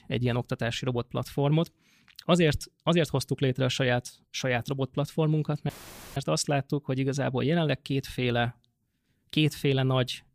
egy ilyen oktatási robot platformot. Azért, azért hoztuk létre a saját, saját robot platformunkat, mert azt láttuk, hogy igazából jelenleg kétféle kétféle nagy,